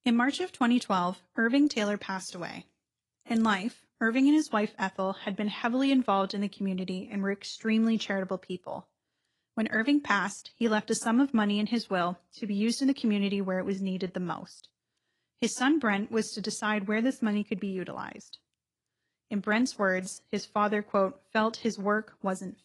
In March of 2012, Irving Taylor passed away. In life, Irving and his wife Ethel had been heavily involved in the community and were extremely charitable people. When Irving passed, he left a sum of money in his will to be used in the community where it was needed the most. His son Brent was to decide where this money could be utilized. In Brent's words, his father, quote, felt his work wasn't